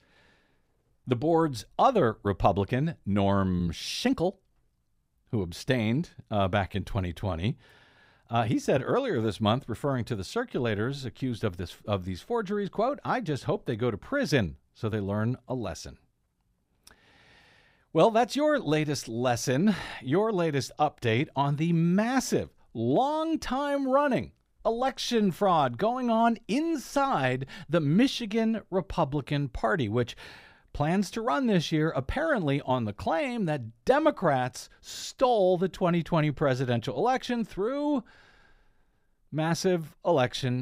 the board's other republican norm schinkel who abstained uh, back in 2020 uh, he said earlier this month referring to the circulators accused of, this, of these forgeries quote i just hope they go to prison so they learn a lesson well, that's your latest lesson, your latest update on the massive, long time running election fraud going on inside the Michigan Republican Party, which plans to run this year apparently on the claim that Democrats stole the 2020 presidential election through massive election